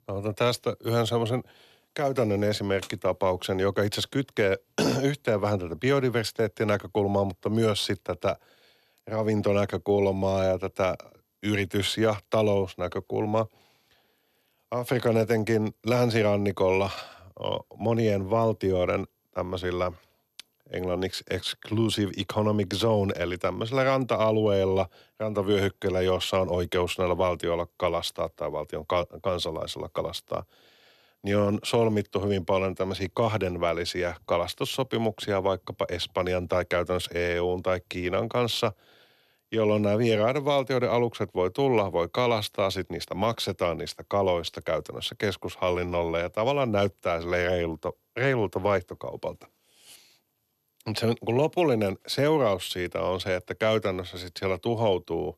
No, otan tästä yhden semmoisen käytännön esimerkkitapauksen, joka itse asiassa kytkee yhteen vähän tätä biodiversiteettinäkökulmaa, näkökulmaa, mutta myös sitten tätä ravintonäkökulmaa ja tätä yritys- ja talousnäkökulmaa. Afrikan etenkin länsirannikolla on monien valtioiden tämmöisillä... Englanniksi Exclusive Economic Zone, eli tämmöisellä ranta-alueella, rantavyöhykkeellä, jossa on oikeus näillä valtioilla kalastaa tai valtion ka- kansalaisilla kalastaa, niin on solmittu hyvin paljon tämmöisiä kahdenvälisiä kalastussopimuksia vaikkapa Espanjan tai käytännössä EUn tai Kiinan kanssa, jolloin nämä vieraiden valtioiden alukset voi tulla, voi kalastaa, sitten niistä maksetaan niistä kaloista käytännössä keskushallinnolle ja tavallaan näyttää sille reilulta, reilulta vaihtokaupalta. Mutta se Lopullinen seuraus siitä on se, että käytännössä sit siellä tuhoutuu